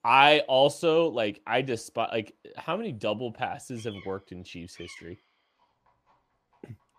I also like I just desp- like how many double passes have worked in Chiefs history?